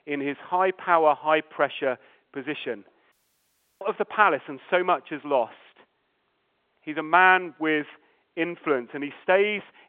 in his high power, high pressure position. out of the palace, and so much is lost. He's a man with influence, and he stays